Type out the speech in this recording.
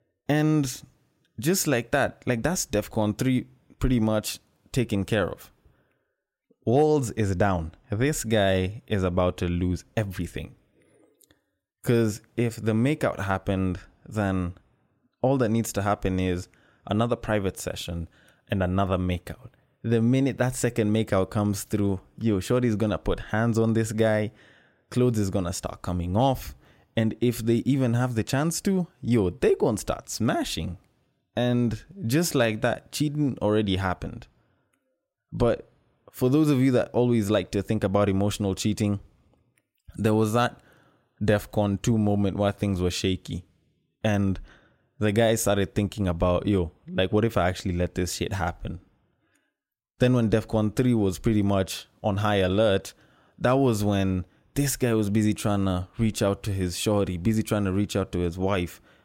And just like that, like that's Defcon 3 pretty much taken care of. Walls is down. This guy is about to lose everything. Because if the makeup happened, then. All that needs to happen is another private session and another makeout. The minute that second makeout comes through, yo, Shorty's gonna put hands on this guy, clothes is gonna start coming off, and if they even have the chance to, yo, they're gonna start smashing. And just like that, cheating already happened. But for those of you that always like to think about emotional cheating, there was that DEF CON 2 moment where things were shaky. And the guy started thinking about, yo, like, what if I actually let this shit happen? Then, when Defqon 3 was pretty much on high alert, that was when this guy was busy trying to reach out to his shorty, busy trying to reach out to his wife